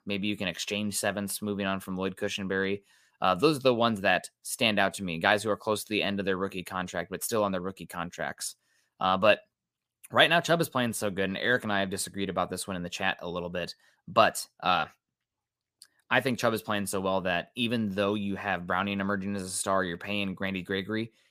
Maybe you can exchange sevens, moving on from Lloyd Cushenberry. Uh, those are the ones that stand out to me. Guys who are close to the end of their rookie contract, but still on their rookie contracts. Uh, but right now Chubb is playing so good and eric and I have disagreed about this one in the chat a little bit but uh, i think Chubb is playing so well that even though you have Browning emerging as a star you're paying Randy Gregory